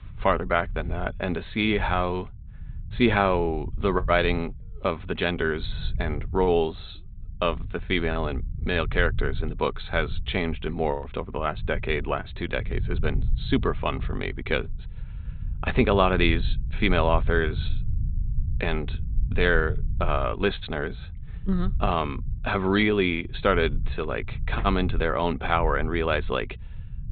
farther back than that. And to see how see how the writing of the genders and roles of the female and male characters in the books has changed and morphed over the last decade, last two decades, has been super fun for me because I think a lot of these female authors and their uh, listeners mm-hmm. um, have really started to like come into their own power and realize like